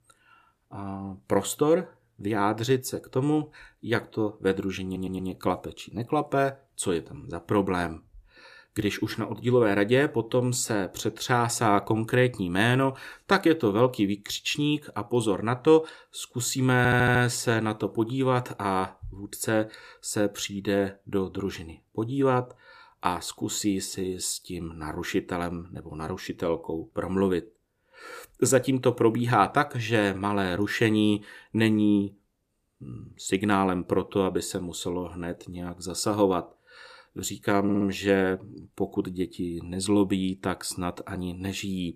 prostor vyjádřit se k tomu, jak to ve družině klape či neklape, co je tam za problém. Když už na oddílové radě potom se přetřásá konkrétní jméno, tak je to velký výkřičník a pozor na to, zkusíme se na to podívat a vůdce se přijde do družiny podívat a zkusí si s tím narušitelem nebo narušitelkou promluvit. Zatím to probíhá tak, že malé rušení není signálem pro to, aby se muselo hned nějak zasahovat. Říkám, že pokud děti nezlobí, tak snad ani nežijí.